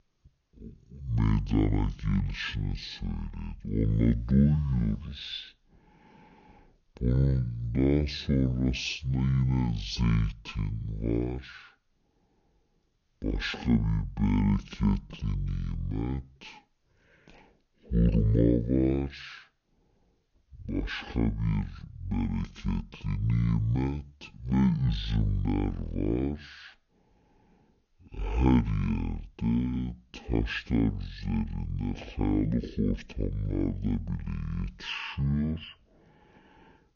meydana gelişini söyledi. Onla doyuyoruz. Bundan sonrasında yine zeytin var. Başka bir bereketli nimet. Hurma var. Başka bir bereketli nimet ve üzümler var. Her yerde taşlar üzerinde, kayalık ortamlarda bile yetişiyor